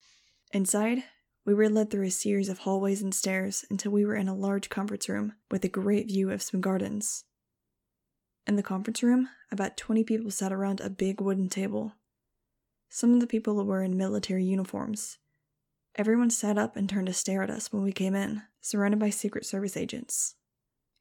Inside, we were led through a series of hallways and stairs until we were in a large conference room with a great view of some gardens. In the conference room, about 20 people sat around a big wooden table. Some of the people were in military uniforms. Everyone sat up and turned to stare at us when we came in. Surrounded by Secret Service agents.